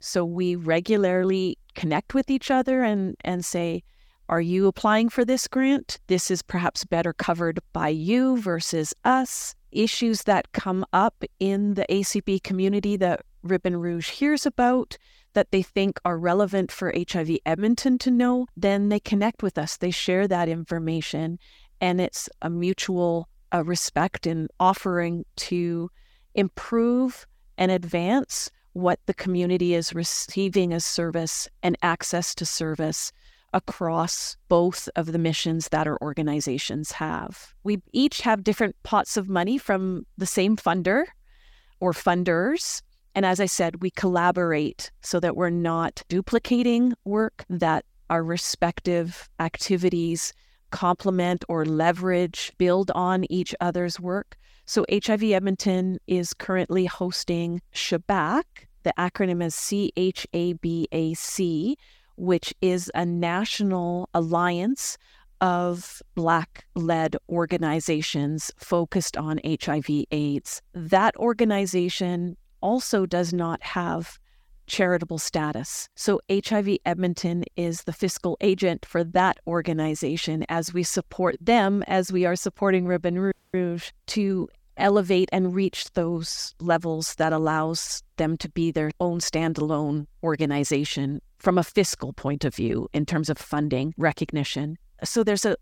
so we regularly connect with each other and, and say are you applying for this grant this is perhaps better covered by you versus us issues that come up in the acp community that ribbon rouge hears about that they think are relevant for hiv edmonton to know then they connect with us they share that information and it's a mutual uh, respect and offering to improve and advance what the community is receiving as service and access to service across both of the missions that our organizations have. We each have different pots of money from the same funder or funders. And as I said, we collaborate so that we're not duplicating work that our respective activities. Complement or leverage, build on each other's work. So, HIV Edmonton is currently hosting Shabak, the acronym is C H A B A C, which is a national alliance of Black led organizations focused on HIV AIDS. That organization also does not have. Charitable status. So, HIV Edmonton is the fiscal agent for that organization as we support them, as we are supporting Ribbon Rouge to elevate and reach those levels that allows them to be their own standalone organization from a fiscal point of view in terms of funding recognition. So, there's a,